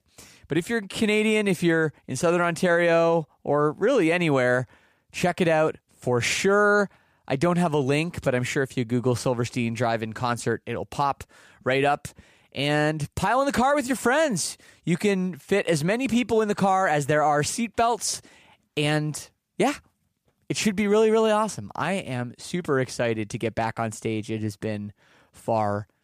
but if you're canadian if you're in southern ontario or really anywhere check it out for sure i don't have a link but i'm sure if you google silverstein drive in concert it'll pop right up and pile in the car with your friends you can fit as many people in the car as there are seatbelts and yeah it should be really really awesome i am super excited to get back on stage it has been far